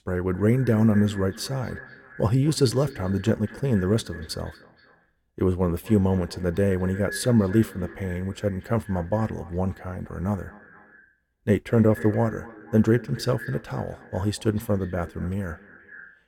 would rain down on his right side, while he used his left arm to gently clean the rest of himself. It was one of the few moments in the day when he got some relief from the pain which hadn't come from a bottle of one kind or another. Nate turned off the water, then draped himself in a towel while he stood in front of the bathroom mirror.